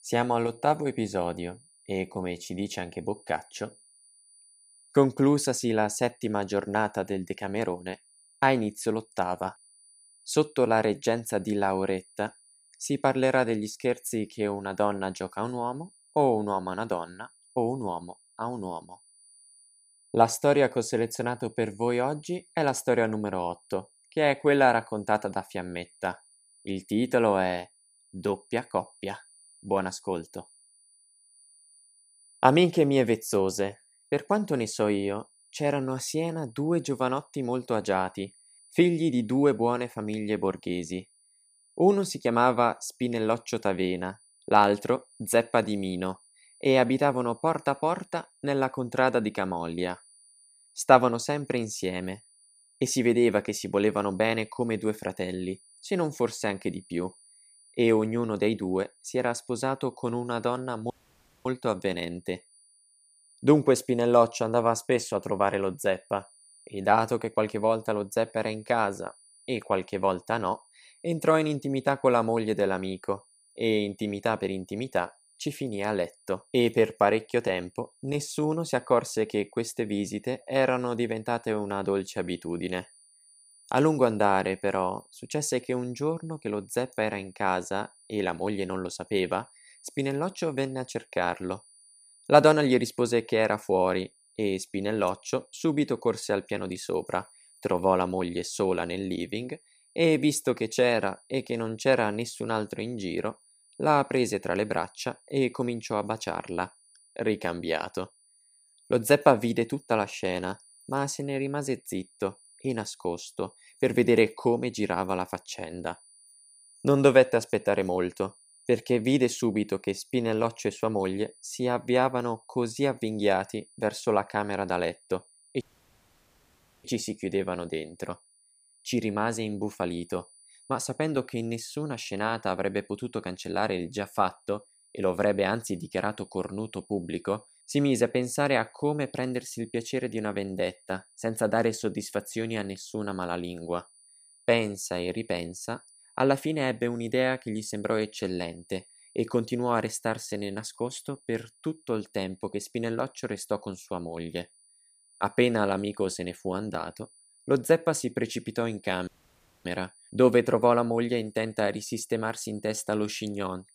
Siamo all'ottavo episodio e, come ci dice anche Boccaccio, conclusasi la settima giornata del Decamerone, ha inizio l'ottava. Sotto la reggenza di Lauretta si parlerà degli scherzi che una donna gioca a un uomo, o un uomo a una donna, o un uomo a un uomo. La storia che ho selezionato per voi oggi è la storia numero 8, che è quella raccontata da Fiammetta. Il titolo è Doppia Coppia. Buon ascolto. Amiche mie vezzose, per quanto ne so io, c'erano a Siena due giovanotti molto agiati, figli di due buone famiglie borghesi. Uno si chiamava Spinelloccio Tavena, l'altro Zeppa Di Mino. E abitavano porta a porta nella contrada di Camoglia. Stavano sempre insieme e si vedeva che si volevano bene come due fratelli, se non forse anche di più, e ognuno dei due si era sposato con una donna molto avvenente. Dunque Spinelloccio andava spesso a trovare lo zeppa, e dato che qualche volta lo zeppa era in casa e qualche volta no, entrò in intimità con la moglie dell'amico, e intimità per intimità. Ci finì a letto e per parecchio tempo nessuno si accorse che queste visite erano diventate una dolce abitudine. A lungo andare, però, successe che un giorno che lo zeppa era in casa e la moglie non lo sapeva, Spinelloccio venne a cercarlo. La donna gli rispose che era fuori e Spinelloccio subito corse al piano di sopra, trovò la moglie sola nel living e, visto che c'era e che non c'era nessun altro in giro, La prese tra le braccia e cominciò a baciarla, ricambiato. Lo Zeppa vide tutta la scena, ma se ne rimase zitto e nascosto per vedere come girava la faccenda. Non dovette aspettare molto, perché vide subito che Spinelloccio e sua moglie si avviavano così avvinghiati verso la camera da letto e ci si chiudevano dentro. Ci rimase imbufalito, ma sapendo che nessuna scenata avrebbe potuto cancellare il già fatto. E lo avrebbe anzi dichiarato cornuto pubblico, si mise a pensare a come prendersi il piacere di una vendetta, senza dare soddisfazioni a nessuna malalingua. Pensa e ripensa, alla fine ebbe un'idea che gli sembrò eccellente, e continuò a restarsene nascosto per tutto il tempo che Spinelloccio restò con sua moglie. Appena l'amico se ne fu andato, lo zeppa si precipitò in camera, dove trovò la moglie intenta a risistemarsi in testa lo chignon